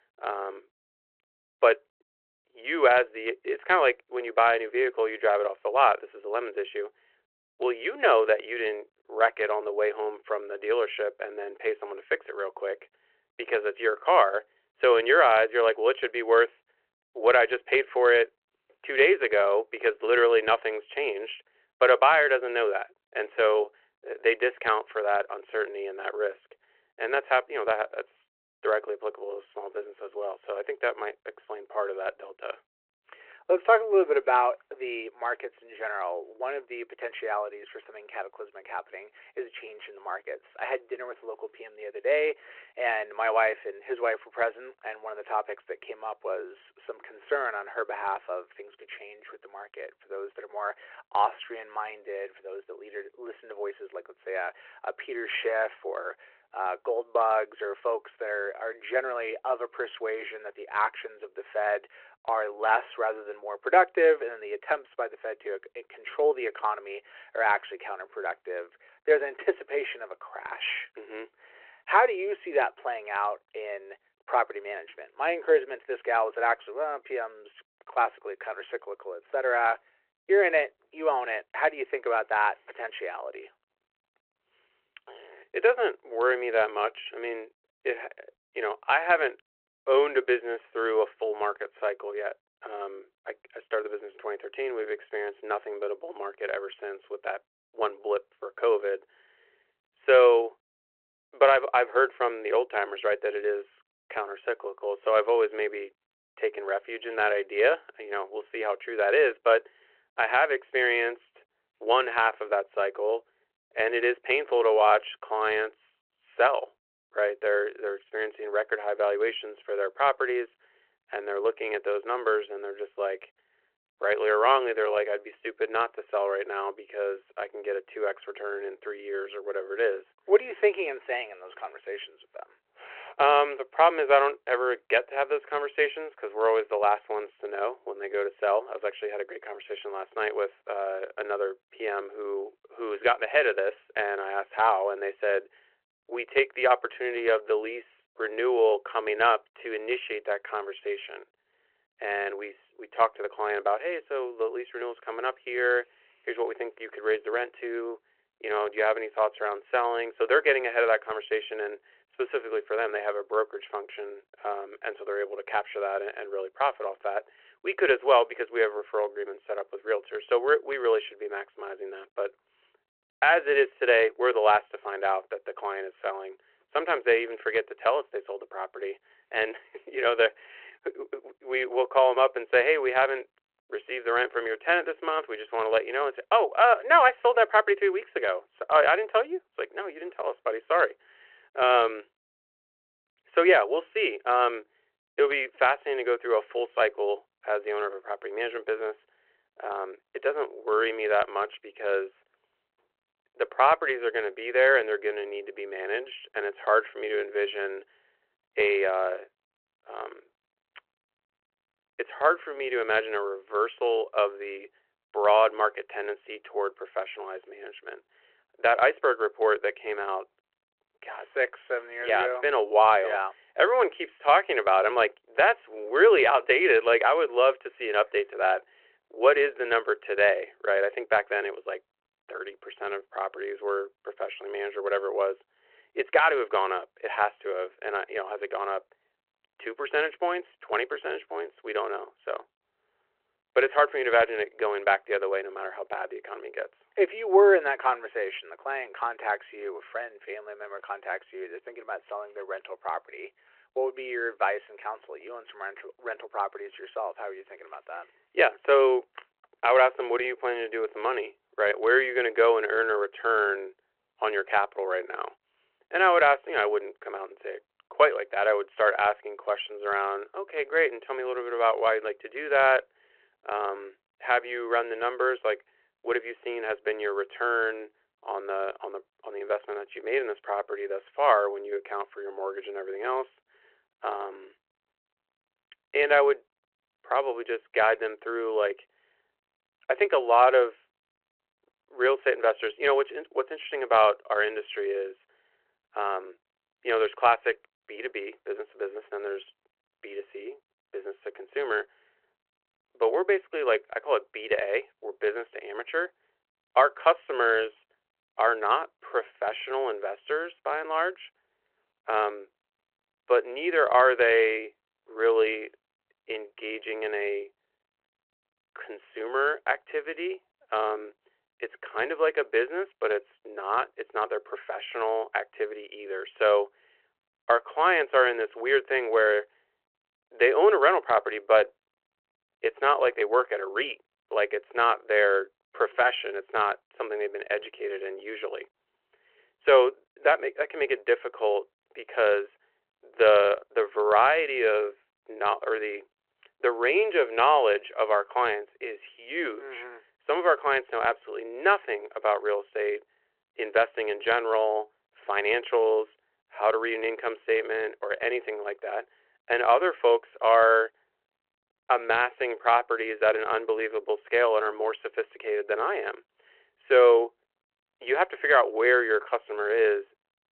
Um, but you, as the, it's kind of like when you buy a new vehicle, you drive it off the lot. This is the lemons issue. Well, you know that you didn't wreck it on the way home from the dealership and then pay someone to fix it real quick because it's your car. So in your eyes, you're like, well, it should be worth, what i just paid for it 2 days ago because literally nothing's changed but a buyer doesn't know that and so they discount for that uncertainty and that risk and that's hap- you know that that's directly applicable to small business as well so i think that might explain part of that delta Let's talk a little bit about the markets in general. One of the potentialities for something cataclysmic happening is a change in the markets. I had dinner with a local PM the other day, and my wife and his wife were present. And one of the topics that came up was some concern on her behalf of things could change with the market. For those that are more Austrian-minded, for those that listen to voices like let's say a, a Peter Schiff or uh, Goldbugs or folks that are are generally of a persuasion that the actions of the Fed are less rather than more productive, and then the attempts by the Fed to uh, control the economy are actually counterproductive. There's an anticipation of a crash. Mm-hmm. How do you see that playing out in property management? My encouragement to this gal was that actually, well, PM's classically countercyclical, et cetera. You're in it, you own it. How do you think about that potentiality? It doesn't worry me that much. I mean, it. You know, I haven't owned a business through a full market cycle yet. Um, I started the business in 2013. We've experienced nothing but a bull market ever since with that one blip for COVID. So, but I've I've heard from the old timers, right, that it is counter-cyclical. So I've always maybe taken refuge in that idea. You know, we'll see how true that is, but I have experienced one half of that cycle, and it is painful to watch clients sell, right? They're they're experiencing record high valuations for their properties and they're looking at those numbers and they're just like rightly or wrongly they're like i'd be stupid not to sell right now because i can get a 2x return in three years or whatever it is what are you thinking and saying in those conversations with them um, the problem is i don't ever get to have those conversations because we're always the last ones to know when they go to sell i was actually had a great conversation last night with uh, another pm who who's gotten ahead of this and i asked how and they said we take the opportunity of the lease renewal coming up to initiate that conversation, and we we talk to the client about, hey, so the lease renewal is coming up here. Here's what we think you could raise the rent to. You know, do you have any thoughts around selling? So they're getting ahead of that conversation, and specifically for them, they have a brokerage function, um, and so they're able to capture that and, and really profit off that. We could as well because we have a referral agreements set up with realtors, so we we really should be maximizing that. But. As it is today, we're the last to find out that the client is selling. Sometimes they even forget to tell us they sold the property, and you know the we will call them up and say, "Hey, we haven't received the rent from your tenant this month." We just want to let you know and say, "Oh, uh, no, I sold that property three weeks ago." So I, I didn't tell you. It's like, no, you didn't tell us, buddy. Sorry. Um, so yeah, we'll see. Um, it will be fascinating to go through a full cycle as the owner of a property management business. Um, it doesn't worry me that much because the properties are going to be there and they're going to need to be managed. And it's hard for me to envision a, uh, um, it's hard for me to imagine a reversal of the broad market tendency toward professionalized management. That iceberg report that came out. God, Six, seven years yeah, ago. Yeah, it's been a while. Yeah. Everyone keeps talking about it. I'm like, that's really outdated. Like, I would love to see an update to that. What is the number today? Right? I think back then it was like 30% of properties were professionally managed or whatever it was. It's got to have gone up. It has to have, and you know, has it gone up two percentage points, 20 percentage points? We don't know, so. But it's hard for me to imagine it going back the other way, no matter how bad the economy gets. If you were in that conversation, the client contacts you, a friend, family member contacts you, they're thinking about selling their rental property. What would be your advice and counsel? You own some rent- rental properties yourself. How are you thinking about that? Yeah, so I would ask them, what are you planning to do with the money? right where are you going to go and earn a return on your capital right now and i would ask you know i wouldn't come out and say quite like that i would start asking questions around okay great and tell me a little bit about why you'd like to do that um, have you run the numbers like what have you seen has been your return on the on the on the investment that you made in this property thus far when you account for your mortgage and everything else um, and i would probably just guide them through like i think a lot of real estate investors you know which what's interesting about our industry is um you know there's classic b2b business to business and then there's b2c business to consumer but we're basically like i call it b2a we're business to amateur our customers are not professional investors by and large um but neither are they really engaging in a consumer activity um it's kind of like a business but it's not it's not their professional activity either so our clients are in this weird thing where they own a rental property but it's not like they work at a REIT like it's not their profession it's not something they've been educated in usually so that make, that can make it difficult because the the variety of not or the the range of knowledge of our clients is huge. Mm-hmm. Some of our clients know absolutely nothing about real estate, investing in general, financials, how to read an income statement or anything like that. And other folks are amassing properties at an unbelievable scale and are more sophisticated than I am. So, you have to figure out where your customer is